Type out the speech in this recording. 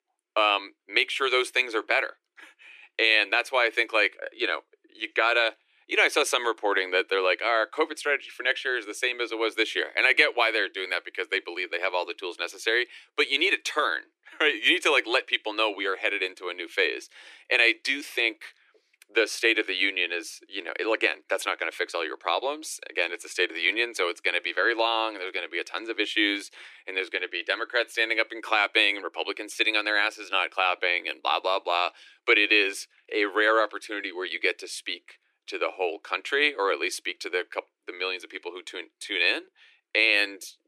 make sure those things are better. And that's why I think, like, you know, you gotta, you know, I saw some reporting that they're like, oh, our COVID strategy for next year is the same as it was this year. And I get why they're doing that because they believe they have all the tools necessary. But you need a turn, right? You need to, like, let people know we are headed into a new phase. And I do think the state of the union is, you know, again, that's not going to fix all your problems. Again, it's a state of the union, so it's going to be very long, and there's going to be a tons of issues, and there's going to be democrats standing up and clapping and republicans sitting on their asses not clapping and blah blah blah. But it is a rare opportunity where you get to speak to the whole country or at least speak to the, couple, the millions of people who tune, tune in and